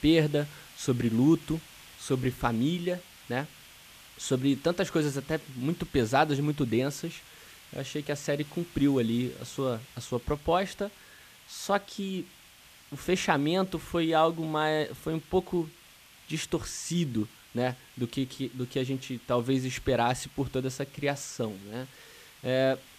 perda sobre luto sobre família né sobre tantas coisas até muito pesadas muito densas eu achei que a série cumpriu ali a sua, a sua proposta só que o fechamento foi algo mais. Foi um pouco distorcido, né? Do que, que, do que a gente talvez esperasse por toda essa criação, né? É,